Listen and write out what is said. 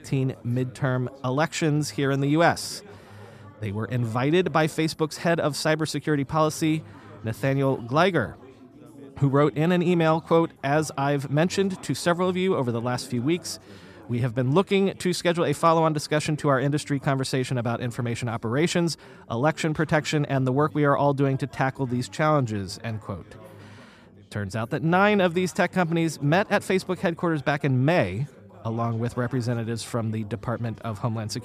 midterm elections here in the u.s. they were invited by facebook's head of cybersecurity policy, nathaniel gleiger, who wrote in an email, quote, as i've mentioned to several of you over the last few weeks, We have been looking to schedule a follow on discussion to our industry conversation about information operations, election protection, and the work we are all doing to tackle these challenges. End quote. Turns out that nine of these tech companies met at Facebook headquarters back in May, along with representatives from the Department of Homeland